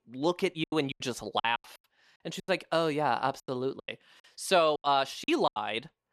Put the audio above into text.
look at you and you just laugh and she's like oh yeah absolutely so uh she lied